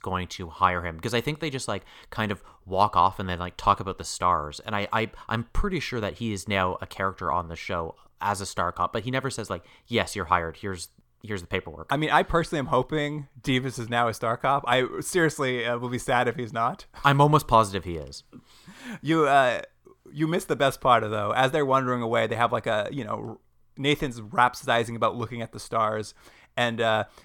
going to hire him because I think they just like kind of walk off and then like talk about the stars. And I, I, am pretty sure that he is now a character on the show as a star cop, but he never says like, "Yes, you're hired. Here's here's the paperwork." I mean, I personally am hoping Davis is now a star cop. I seriously uh, will be sad if he's not. I'm almost positive he is. you, uh, you miss the best part of though. As they're wandering away, they have like a you know. Nathan's rhapsodizing about looking at the stars. And